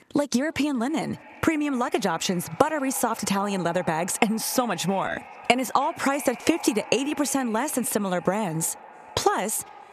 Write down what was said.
like European linen, premium luggage options, buttery soft Italian leather bags, and so much more. And is all priced at fifty to eighty percent less than similar brands. Plus.